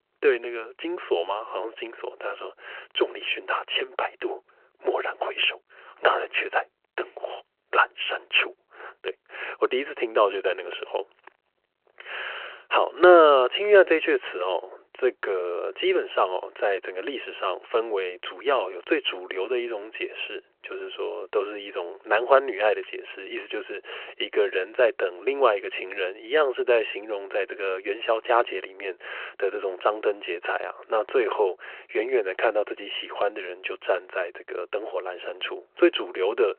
对那个金锁吗？好像是金锁。他说：“众里寻他千百度，蓦然回首，那人却在灯火阑珊处。”对我第一次听到就在那个时候。好，那《青玉案》这一阙词哦，这个基本上哦，在整个历史上分为主要有最主流的一种解释。就是说，都是一种男欢女爱的解释，意思就是一个人在等另外一个情人，一样是在形容在这个元宵佳节里面的这种张灯结彩啊。那最后远远的看到自己喜欢的人，就站在这个灯火阑珊处。最主流的